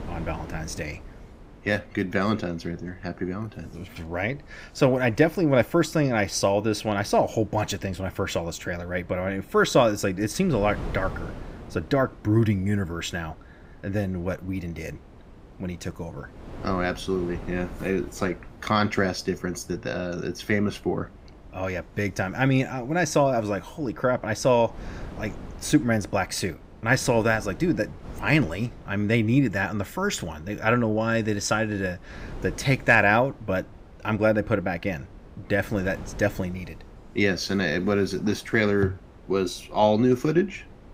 on Valentine's Day. Yeah, good Valentines right there. Happy Valentines. Right? So when I definitely, when I first thing that I saw this one, I saw a whole bunch of things when I first saw this trailer, right? But when I first saw it, it's like, it seems a lot darker. It's a dark brooding universe now than what Whedon did when he took over. Oh, absolutely. Yeah. It's like contrast difference that uh, it's famous for. Oh yeah, big time. I mean, when I saw it, I was like, holy crap. And I saw like Superman's black suit and I saw that as like, dude, that finally i mean they needed that on the first one they, i don't know why they decided to to take that out but i'm glad they put it back in definitely that's definitely needed yes and what is it this trailer was all new footage